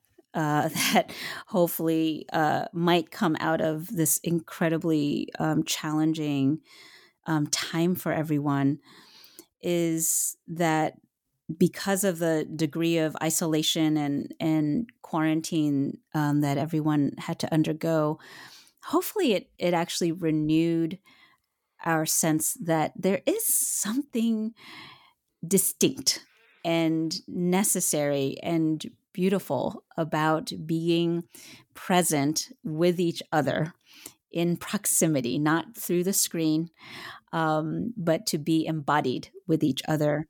uh, that hopefully uh, might come out of this incredibly um, challenging um, time for everyone, is that. Because of the degree of isolation and and quarantine um, that everyone had to undergo, hopefully it it actually renewed our sense that there is something distinct and necessary and beautiful about being present with each other in proximity, not through the screen, um, but to be embodied with each other.